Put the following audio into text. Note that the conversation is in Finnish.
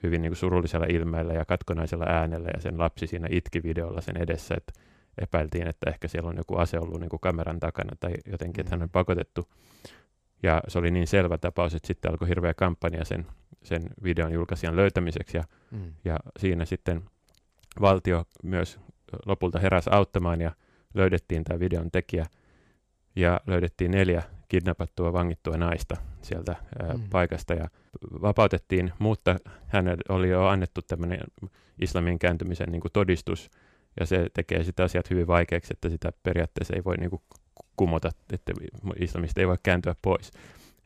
hyvin niin kuin surullisella ilmeellä ja katkonaisella äänellä. Ja sen lapsi siinä itki videolla sen edessä, että epäiltiin, että ehkä siellä on joku ase ollut niin kuin kameran takana tai jotenkin, että hän on pakotettu. Ja se oli niin selvä tapaus, että sitten alkoi hirveä kampanja sen, sen videon julkaisijan löytämiseksi. Ja, mm. ja siinä sitten valtio myös lopulta heräsi auttamaan ja löydettiin tämä videon tekijä. Ja löydettiin neljä kidnappattua vangittua naista sieltä ä, mm. paikasta ja vapautettiin. Mutta hänelle oli jo annettu tämmöinen islamin kääntymisen niin kuin todistus. Ja se tekee sitä asiat hyvin vaikeaksi, että sitä periaatteessa ei voi niin kuin, kumota, että islamista ei voi kääntyä pois.